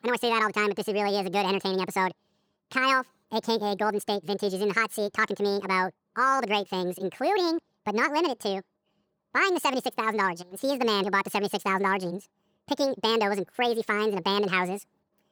I know I say that all the time, but this really is a good, entertaining episode. Kyle, aka Golden State Vintage, is in the hot seat talking to me about all the great things, including but not limited to buying the $76,000 jeans. He is the man who bought the $76,000 jeans. Picking bandos and crazy finds in abandoned houses.